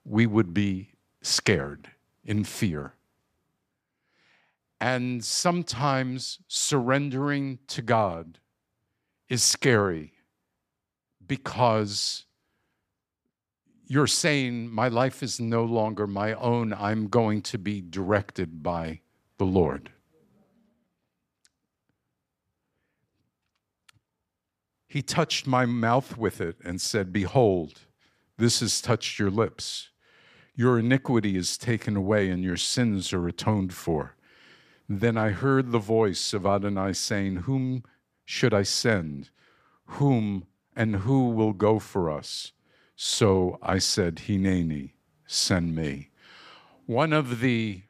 we would be scared in fear. And sometimes surrendering to God is scary. Because you're saying, My life is no longer my own. I'm going to be directed by the Lord. He touched my mouth with it and said, Behold, this has touched your lips. Your iniquity is taken away and your sins are atoned for. Then I heard the voice of Adonai saying, Whom should I send? Whom. And who will go for us? So I said, Hineni, send me. One of the